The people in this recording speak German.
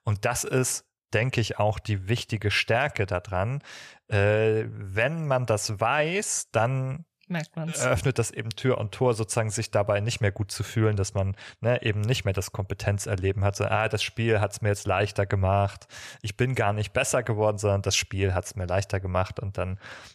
Und das ist... Denke ich auch die wichtige Stärke da dran. Äh, wenn man das weiß, dann öffnet das eben Tür und Tor sozusagen, sich dabei nicht mehr gut zu fühlen, dass man ne, eben nicht mehr das Kompetenzerleben hat. Sondern, ah, das Spiel hat es mir jetzt leichter gemacht. Ich bin gar nicht besser geworden, sondern das Spiel hat es mir leichter gemacht. Und dann